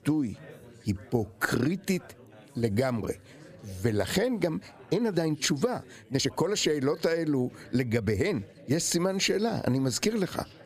היא פה קריטית לגמרי, ולכן גם... אין עדיין תשובה, מפני שכל השאלות האלו לגביהן, יש סימן שאלה, אני מזכיר לך.